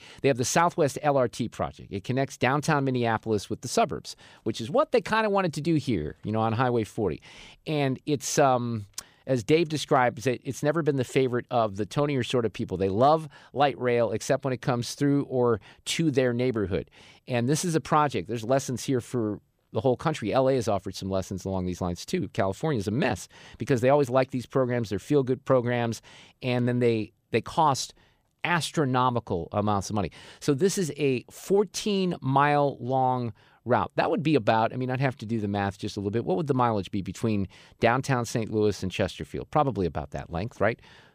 they have the southwest lrt project. it connects downtown minneapolis with the suburbs, which is what they kind of wanted to do here, you know, on highway 40. And it's um, as Dave described it. It's never been the favorite of the Tonier sort of people. They love light rail, except when it comes through or to their neighborhood. And this is a project. There's lessons here for the whole country. LA has offered some lessons along these lines too. California is a mess because they always like these programs. They're feel good programs, and then they they cost astronomical amounts of money. So this is a 14 mile long. Route. That would be about, I mean, I'd have to do the math just a little bit. What would the mileage be between downtown St. Louis and Chesterfield? Probably about that length, right?